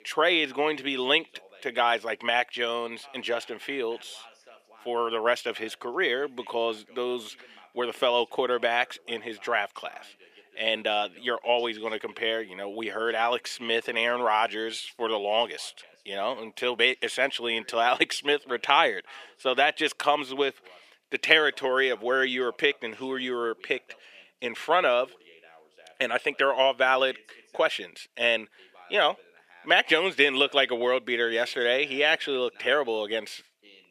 Trey is going to be linked to guys like Mac Jones and Justin Fields. For the rest of his career, because those were the fellow quarterbacks in his draft class. And uh, you're always going to compare, you know, we heard Alex Smith and Aaron Rodgers for the longest, you know, until ba- essentially until Alex Smith retired. So that just comes with the territory of where you were picked and who you were picked in front of. And I think they're all valid questions. And, you know, Mac Jones didn't look like a world beater yesterday, he actually looked terrible against.